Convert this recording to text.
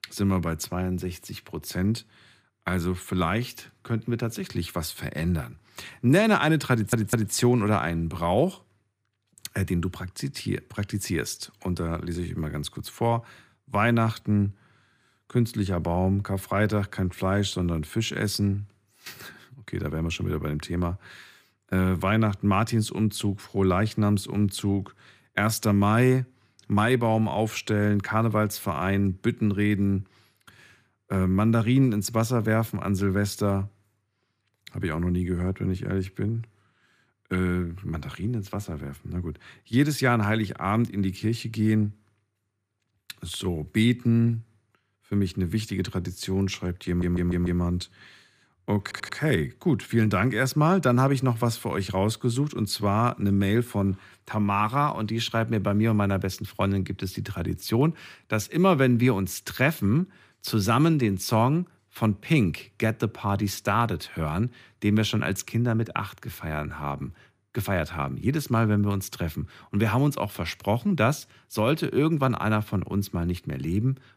sind wir bei 62 Prozent. Also vielleicht könnten wir tatsächlich was verändern. Nenne eine Tradition oder einen Brauch, äh, den du praktizier- praktizierst. Und da lese ich immer ganz kurz vor: Weihnachten, künstlicher Baum, Karfreitag, kein Fleisch, sondern Fisch essen. Okay, da wären wir schon wieder bei dem Thema. Äh, Weihnachten, Martinsumzug, frohe Leichnamsumzug, 1. Mai, Maibaum aufstellen, Karnevalsverein, Bütten äh, Mandarinen ins Wasser werfen an Silvester. Habe ich auch noch nie gehört, wenn ich ehrlich bin. Äh, Mandarinen ins Wasser werfen, na gut. Jedes Jahr an Heiligabend in die Kirche gehen, so beten, für mich eine wichtige Tradition, schreibt jemand. Okay, gut, vielen Dank erstmal. Dann habe ich noch was für euch rausgesucht, und zwar eine Mail von Tamara, und die schreibt mir, bei mir und meiner besten Freundin gibt es die Tradition, dass immer, wenn wir uns treffen, zusammen den Song von Pink, Get the Party Started, hören, den wir schon als Kinder mit acht gefeiert haben. Jedes Mal, wenn wir uns treffen. Und wir haben uns auch versprochen, dass, sollte irgendwann einer von uns mal nicht mehr leben,